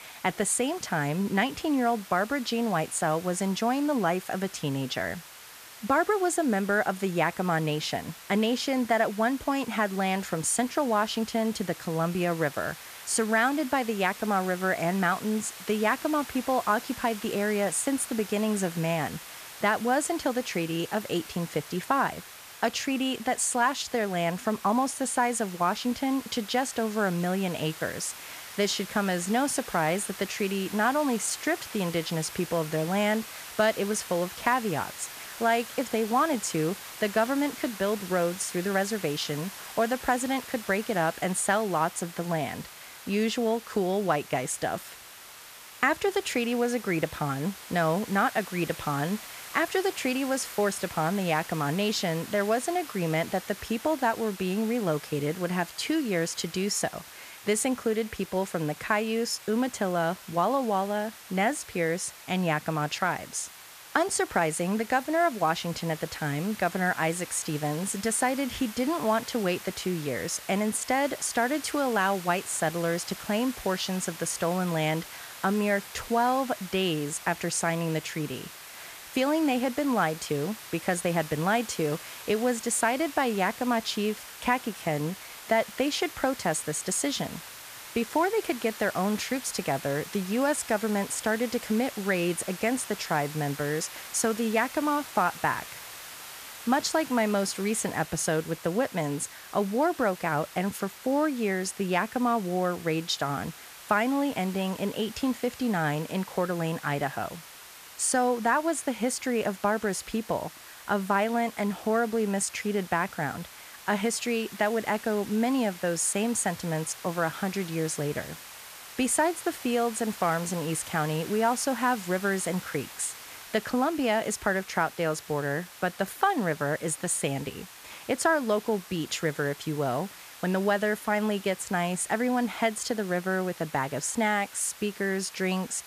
At the same time, 19 year old Barbara Jean Whitesell was enjoying the life of a teenager. Barbara was a member of the Yakima Nation, a nation that at one point had land from central Washington to the Columbia River. Surrounded by the Yakima River and mountains, the Yakima people occupied the area since the beginnings of man that was, until the Treaty of 1855. A treaty that slashed their land from almost the size of Washington to just over a million acres. This should come as no surprise that the treaty not only stripped the indigenous people of their land, but it was full of caveats. Like, if they wanted to, the government could build roads through the reservation, or the president could break it up and sell lots of the land. Usual cool white guy stuff. After the treaty was agreed upon, no, not agreed upon, after the treaty was forced upon the Yakima Nation, there was an agreement that the people that were being relocated would have two years to do so. This included people from the Cayuse, Umatilla, Walla Walla, Nez Perce, and Yakima tribes. Unsurprising, the governor of Washington at the time, Governor Isaac Stevens, decided he didn't want to wait the two years and instead started to allow white settlers to claim portions of the stolen land a mere 12 days after signing the treaty. Feeling they had been lied to, because they had been lied to, it was decided by Yakima chief Kakiken that they should protest this decision. Before they could get their own troops together, the U.S. government started to commit raids against the tribe members, so the Yakima fought back. Much like my most recent episode with the Whitmans, a war broke out, and for four years the Yakima War raged on, finally ending in 1859 in Coeur d'Alene, Idaho so that was the history of barbara's people a violent and horribly mistreated background a history that would echo many of those same sentiments over a hundred years later Besides the fields and farms in East County, we also have rivers and creeks. The Columbia is part of Troutdale's border, but the fun river is the Sandy. It's our local beach river, if you will. When the weather finally gets nice, everyone heads to the river with a bag of snacks, speakers, drinks,